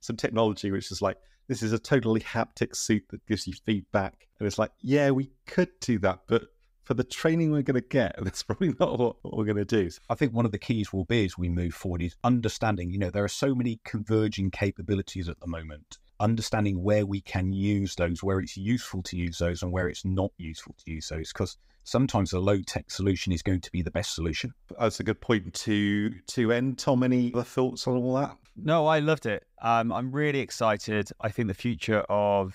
some technology which is like this is a totally haptic suit that gives you feedback and it's like yeah we could do that but for the training we're going to get, that's probably not what we're going to do. I think one of the keys will be as we move forward is understanding, you know, there are so many converging capabilities at the moment, understanding where we can use those, where it's useful to use those, and where it's not useful to use those, because sometimes a low tech solution is going to be the best solution. That's a good point to, to end. Tom, any other thoughts on all that? No, I loved it. Um, I'm really excited. I think the future of